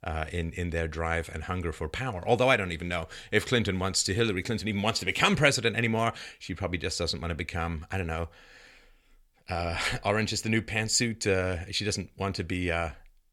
in in their drive and hunger for power, although I don't even know if Clinton wants to. Hillary Clinton even wants to become president anymore. She probably just doesn't want to become. I don't know. Uh, orange is the new pantsuit. Uh, she doesn't want to be. Uh,